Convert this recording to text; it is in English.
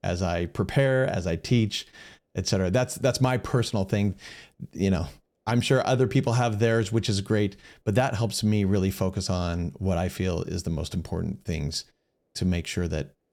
as I prepare as I teach etc that's that's my personal thing you know I'm sure other people have theirs which is great but that helps me really focus on what I feel is the most important things to make sure that